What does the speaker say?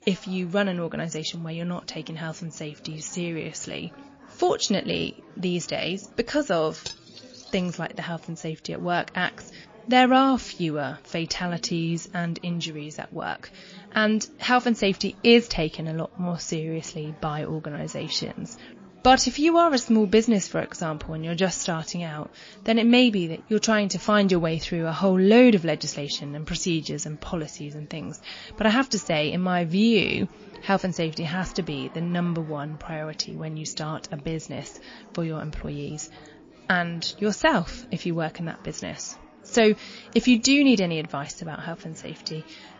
if you run an organisation where you're not taking health and safety seriously. Fortunately, these days, because of things like the Health and Safety at Work Acts, there are fewer fatalities and injuries at work, and health and safety is taken a lot more seriously by organisations. But if you are a small business, for example, and you're just starting out, then it may be that you're trying to find your way through a whole load of legislation and procedures and policies and things. But I have to say, in my view, health and safety has to be the number one priority when you start a business for your employees and yourself if you work in that business. So, if you do need any advice about health and safety,